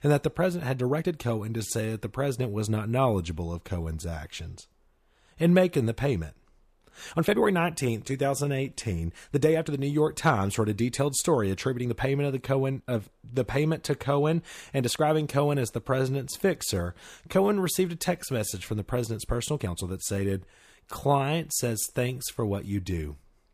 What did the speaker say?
and that the president had directed Cohen to say that the president was not knowledgeable of Cohen's actions in making the payment. On February 19, 2018, the day after the New York Times wrote a detailed story attributing the payment, of the, Cohen of the payment to Cohen and describing Cohen as the president's fixer, Cohen received a text message from the president's personal counsel that stated, Client says thanks for what you do.